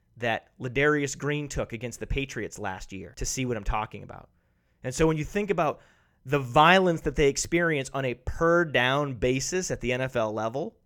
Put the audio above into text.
that Ladarius Green took against the Patriots last year to see what I'm talking about. And so when you think about the violence that they experience on a per down basis at the NFL level,